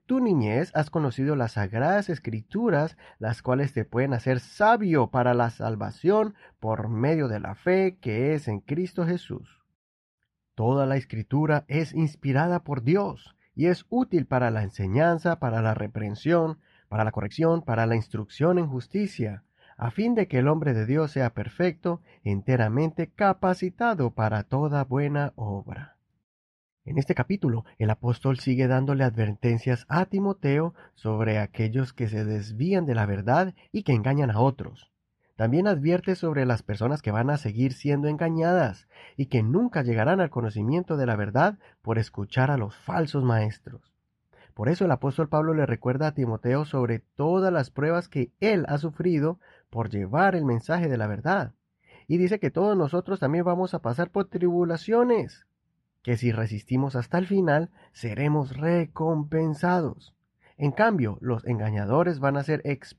tu niñez has conocido las sagradas escrituras, las cuales te pueden hacer sabio para la salvación por medio de la fe que es en Cristo Jesús. Toda la escritura es inspirada por Dios y es útil para la enseñanza, para la reprensión, para la corrección, para la instrucción en justicia, a fin de que el hombre de Dios sea perfecto, enteramente capacitado para toda buena obra. En este capítulo el apóstol sigue dándole advertencias a Timoteo sobre aquellos que se desvían de la verdad y que engañan a otros también advierte sobre las personas que van a seguir siendo engañadas y que nunca llegarán al conocimiento de la verdad por escuchar a los falsos maestros. Por eso el apóstol Pablo le recuerda a Timoteo sobre todas las pruebas que él ha sufrido por llevar el mensaje de la verdad, y dice que todos nosotros también vamos a pasar por tribulaciones que si resistimos hasta el final, seremos recompensados. En cambio, los engañadores van a ser